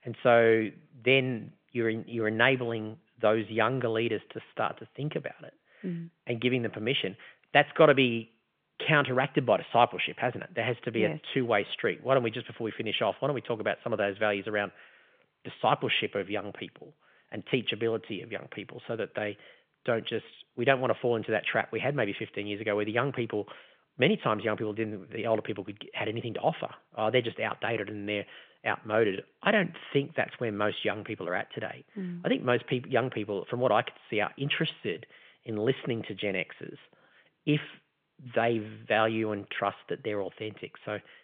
and so then you're in, you're enabling those younger leaders to start to think about it mm. and giving them permission that's got to be counteracted by discipleship hasn't it there has to be yes. a two-way street why don't we just before we finish off why don't we talk about some of those values around discipleship of young people and teachability of young people so that they don't just we don't want to fall into that trap we had maybe 15 years ago where the young people many times young people didn't the older people could get, had anything to offer oh they're just outdated and they're Outmoded. I don't think that's where most young people are at today. Mm. I think most people, young people, from what I could see, are interested in listening to Gen X's if they value and trust that they're authentic. So,